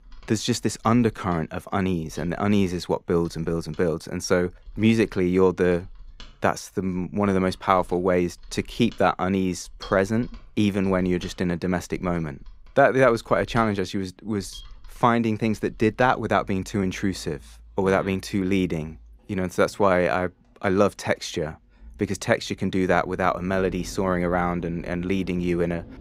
there's just this undercurrent of unease and the unease is what builds and builds and builds and so musically you're the that's the one of the most powerful ways to keep that unease present even when you're just in a domestic moment that, that was quite a challenge as you was was finding things that did that without being too intrusive or without being too leading you know and so that's why i i love texture because texture can do that without a melody soaring around and and leading you in a